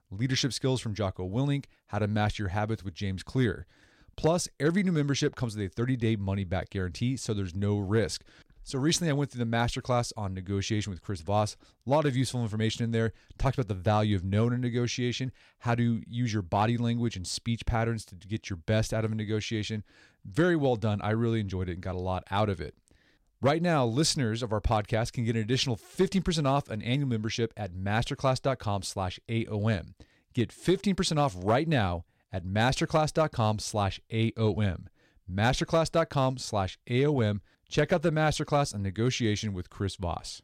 leadership skills from Jocko Willink, how to master your habits with James Clear. Plus, every new membership comes with a 30 day money back guarantee, so there's no risk. So recently I went through the masterclass on negotiation with Chris Voss. A lot of useful information in there. Talked about the value of knowing a negotiation, how to use your body language and speech patterns to get your best out of a negotiation. Very well done. I really enjoyed it and got a lot out of it. Right now, listeners of our podcast can get an additional 15% off an annual membership at masterclass.com slash AOM. Get 15% off right now at masterclass.com slash AOM. Masterclass.com slash AOM. Check out the masterclass on negotiation with Chris Voss.